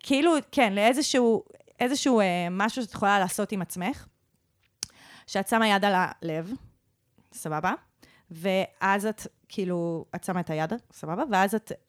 כאילו, כן, לאיזשהו איזשהו, אה, משהו שאת יכולה לעשות עם עצמך, שאת שמה יד על הלב, סבבה? ואז את כאילו, את שמה את היד, סבבה, ואז את